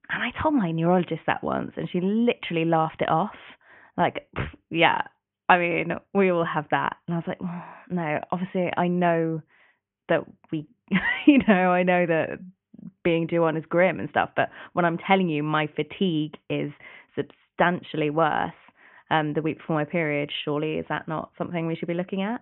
and i told my neurologist that once and she literally laughed it off like yeah i mean we all have that and i was like oh, no obviously i know that we you know i know that being due on is grim and stuff. But when I'm telling you, my fatigue is substantially worse. Um the week before my period, surely is that not something we should be looking at?